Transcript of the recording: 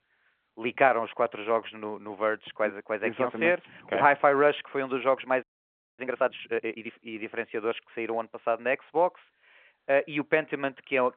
licaram os quatro jogos no, no Verge quais, quais é que Exatamente. iam ser. Okay. O Hi-Fi Rush, que foi um dos jogos mais engraçados uh, e, e, dif- e diferenciadores que saíram ano passado na Xbox. Uh, e o Pentiment, que é,